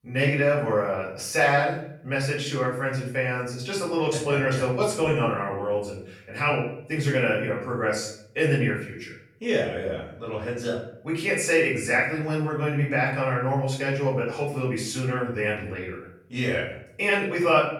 negative or a sad message to our friends and fans it's just a little explainer as to what's going on in our worlds and and how things are going to you know progress in the near future yeah yeah little heads up we can't say exactly when we're going to be back on our normal schedule but hopefully it'll be sooner than later yeah and we thought